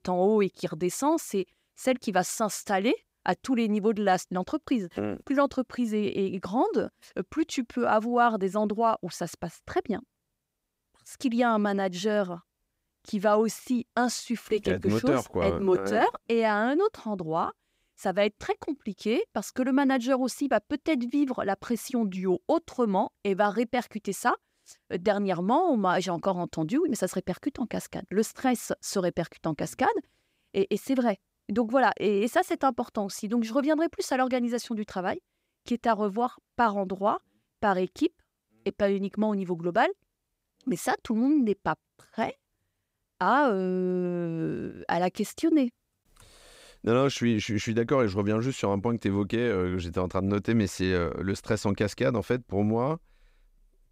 en haut et qui redescend, c'est celle qui va s'installer. À tous les niveaux de, la, de l'entreprise. Plus l'entreprise est, est grande, plus tu peux avoir des endroits où ça se passe très bien. Parce qu'il y a un manager qui va aussi insuffler et quelque être chose, moteur être ouais. moteur. Et à un autre endroit, ça va être très compliqué parce que le manager aussi va peut-être vivre la pression du haut autrement et va répercuter ça. Dernièrement, j'ai encore entendu, oui, mais ça se répercute en cascade. Le stress se répercute en cascade et, et c'est vrai. Donc voilà, et, et ça c'est important aussi. Donc je reviendrai plus à l'organisation du travail, qui est à revoir par endroit, par équipe, et pas uniquement au niveau global. Mais ça, tout le monde n'est pas prêt à, euh, à la questionner. Non, non, je suis, je, suis, je suis d'accord, et je reviens juste sur un point que tu évoquais, euh, que j'étais en train de noter, mais c'est euh, le stress en cascade, en fait, pour moi.